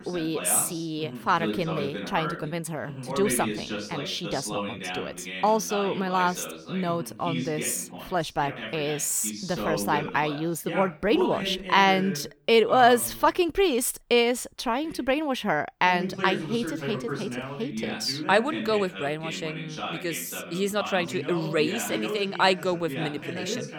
we see Father Kinley trying to convince her to do something, and she does not want to do it. Also, my last note on this flashback is the first time i use the word brainwash and it was fucking priest is trying to brainwash her and i hate it hate it hate it hate it i wouldn't go with brainwashing because he's not trying to erase anything i go with manipulation